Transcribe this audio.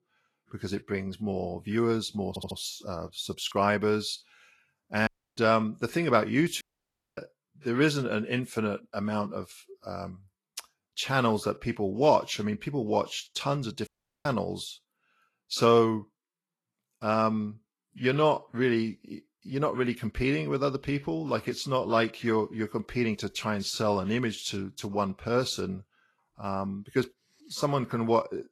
Because it brings more viewers, more uh, subscribers, and um, the thing about YouTube that there isn't an infinite amount of um, channels that people watch. I mean, people watch tons of different channels, so um, you're not really you're not really competing with other people. Like, it's not like you're you're competing to try and sell an image to to one person um, because someone can